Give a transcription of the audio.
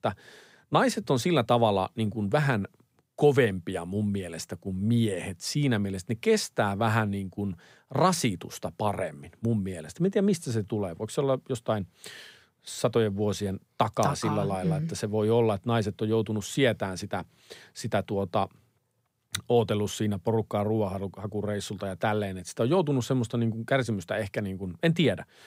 naiset on sillä tavalla niin kuin vähän kovempia mun mielestä kuin miehet siinä mielessä, että ne kestää vähän niin kuin rasitusta paremmin mun mielestä. Mä tiedän, mistä se tulee. Voiko se olla jostain satojen vuosien takaa Takaan, sillä lailla, mm. että se voi olla, että naiset on joutunut sietään sitä, sitä – tuota ootellut siinä porukkaan ruoahakureissulta ja tälleen, että sitä on joutunut semmoista niinku kärsimystä ehkä, niinku, en tiedä.